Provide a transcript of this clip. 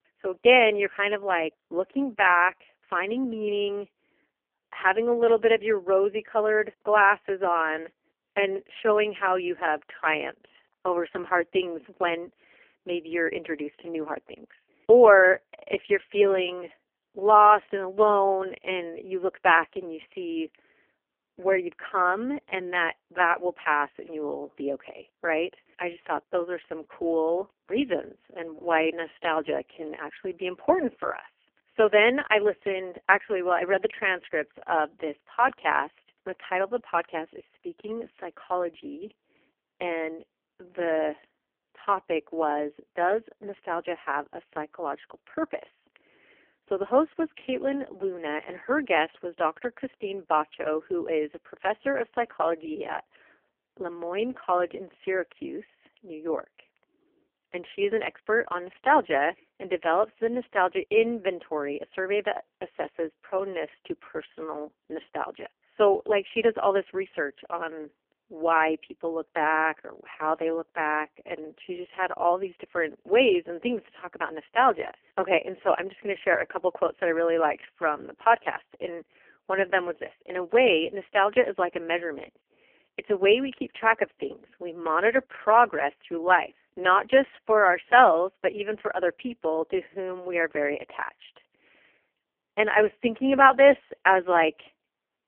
So again, you're kind of like looking back, finding meaning, having a little bit of your rosy colored glasses on, and showing how you have triumphed over some hard things when maybe you're introduced to new hard things. Or if you're feeling lost and alone, and you look back and you see where you've come and that that will pass and you'll be okay, right? I just thought those are some cool reasons and why nostalgia can actually be important for us. So then I listened, actually well I read the transcripts of this podcast. The title of the podcast is Speaking Psychology and the topic was Does Nostalgia Have a Psychological Purpose? So the host was Caitlin Luna and her guest was Dr. Christine Bacho who is a professor of psychology at Lemoyne College in Syracuse New York and she is an expert on nostalgia and develops the nostalgia inventory a survey that assesses proneness to personal nostalgia So like she does all this research on, why people look back or how they look back and she just had all these different ways and things to talk about nostalgia. Okay, and so I'm just going to share a couple of quotes that I really liked from the podcast and one of them was this. In a way, nostalgia is like a measurement. It's a way we keep track of things. We monitor progress through life, not just for ourselves, but even for other people to whom we are very attached. And I was thinking about this as like